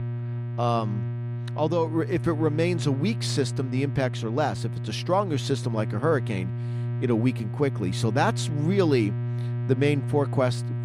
Um, although, if it remains a weak system, the impacts are less. If it's a stronger system, like a hurricane, it'll weaken quickly. So, that's really. The main